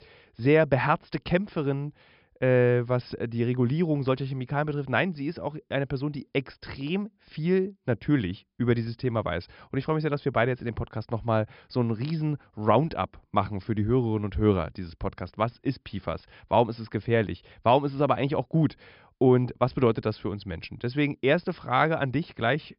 sehr beherzte Kämpferin, äh, was die Regulierung solcher Chemikalien betrifft. Nein, sie ist auch eine Person, die extrem viel natürlich über dieses Thema weiß. Und ich freue mich sehr, dass wir beide jetzt in dem Podcast nochmal so einen Riesen Roundup machen für die Hörerinnen und Hörer dieses Podcasts. Was ist PFAS? Warum ist es gefährlich? Warum ist es aber eigentlich auch gut? Und was bedeutet das für uns Menschen? Deswegen erste Frage an dich gleich